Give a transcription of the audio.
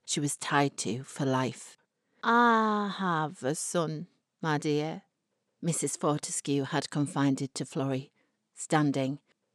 she was tied to for life. I have a son, my dear, Mrs Fortescue had confided to Florrie, standing